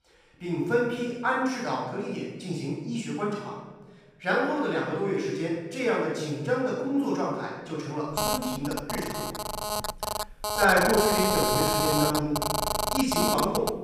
并分批安置到隔离点进行医学观察。然后的两个多月时间，这样的紧张的工作状态就成了孙婷的日常。在过去的一整年时间当中，疫情防控